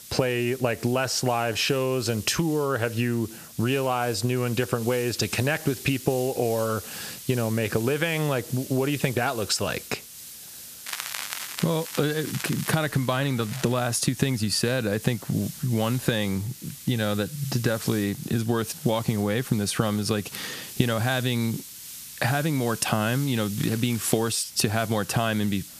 Play like less live shows and tour have you realized new and different ways to connect with people or you know make a living like what do you think that looks like? Well it, kind of combining the, the last two things you said, I think one thing you know that definitely is worth walking away from this from is like you know having having more time you know being forced to have more time in